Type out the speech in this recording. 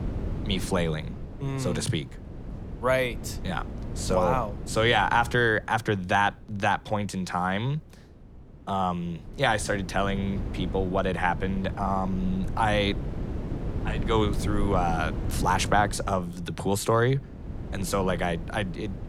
me flailing mm. so to speak. Right. Yeah. So wow. so yeah, after after that that point in time um yeah, I started telling people what had happened. Um I I'd go through uh flashbacks of the pool story and so like I I it